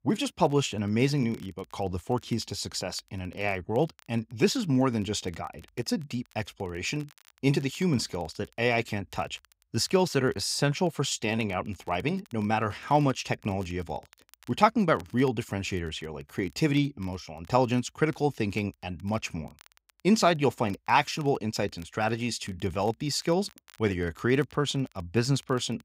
We've just published an amazing new ebook called The Four Keys to Success in an AI World. And this is more than just a guide. It's a deep exploration into the human skills that AI can't touch, the skills that are essential for standing out and thriving, no matter how much technology evolves. We're talking about real differentiators here like creativity, emotional intelligence, critical thinking, and much more. Inside, you'll find actionable insights and strategies to develop these skills, whether you're a creative person, a business person,